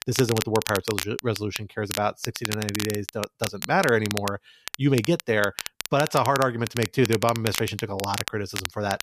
This isn't what the War Powers Resolution cares about. 60 to 90 days don't, doesn't matter anymore. You may get there. But that's a hard argument to make too. The Obama administration took a lot of criticism for that